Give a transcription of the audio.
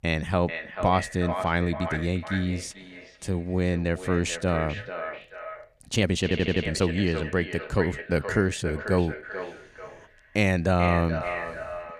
and helped boston finally beat the yankees to win their first uh, championship in so years and break the co- the curse of the goat and um,